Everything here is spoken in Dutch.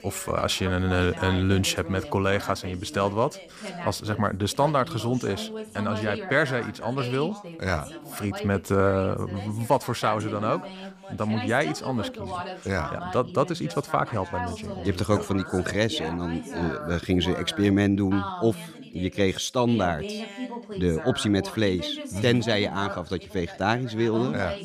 of als je een lunch hebt met collega's en je bestelt wat. Als zeg maar, de standaard gezond is. En als jij per se iets anders wil, ja. friet met uh, wat voor sausen dan ook? Dan moet jij iets anders kiezen. Ja. Ja, dat, dat is iets wat vaak helpt bij nudging. Je hebt toch ook ja. van die congressen en dan uh, gingen ze experiment doen. Of je kreeg standaard de optie met vlees. Hm. Tenzij je aangaf dat je vegetarisch wilde. Ja.